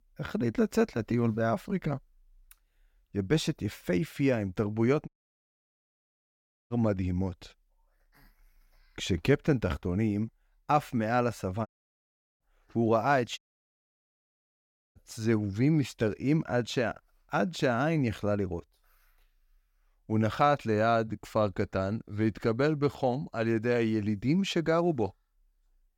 החליט לצאת לטיול באפריקה. יבשת יפייפייה עם תרבויות בר מדהימות. כשקפטן תחתונים עף מעל הסוואנה והוא ראה את שטחי הזהובים משתרעים עד, ש... עד שהעין יכלה לראות. הוא נחת ליד כפר קטן והתקבל בחום על ידי הילידים שגרו בו.